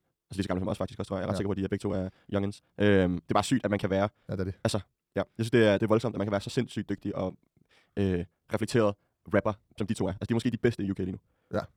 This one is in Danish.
Altså lige så gamle, som os faktisk også tror jeg. jeg er ret ja. sikker på, at de er begge to er youngins. Øh, Det er bare sygt, at man kan være... Ja, det er det. Altså, ja. Jeg synes, det er, det er voldsomt, at man kan være så sindssygt dygtig og øh, reflekteret rapper, som de to er. Altså, de er måske de bedste i UK lige nu. Ja.